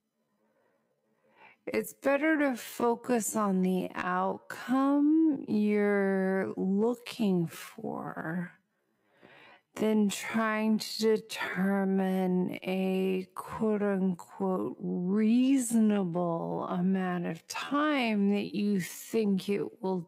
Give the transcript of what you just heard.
It's better to focus on the outcome you're looking for than trying to determine a quote unquote reasonable amount of time that you think it will